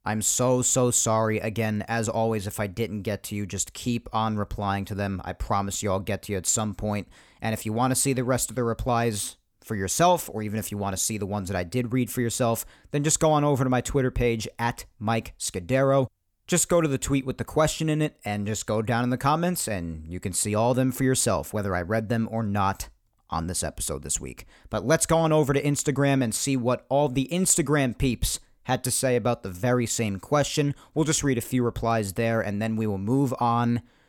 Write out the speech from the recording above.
I'm so so sorry. Again, as always, if I didn't get to you, just keep on replying to them. I promise you I'll get to you at some point. And if you want to see the rest of the replies for yourself, or even if you want to see the ones that I did read for yourself, then just go on over to my Twitter page at Mike Scudero. Just go to the tweet with the question in it, and just go down in the comments and you can see all of them for yourself, whether I read them or not. On this episode this week. But let's go on over to Instagram and see what all the Instagram peeps had to say about the very same question. We'll just read a few replies there and then we will move on